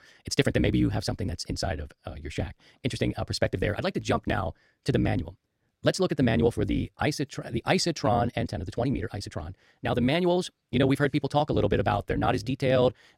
it's different than maybe you have something that's inside of Uh, Your shack. Interesting uh, perspective there. I'd like to jump now to the manual. Let's look at the manual for the the isotron antenna, the 20 meter isotron. Now, the manuals, you know, we've heard people talk a little bit about they're not as detailed.